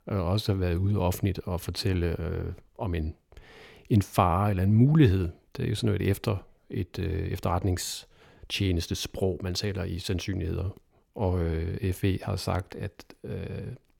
også har været ude offentligt og fortælle øh, om en en fare eller en mulighed, det er jo sådan noget et, efter, et, et efterretningstjeneste sprog, man taler i sandsynligheder. Og øh, FE har sagt, at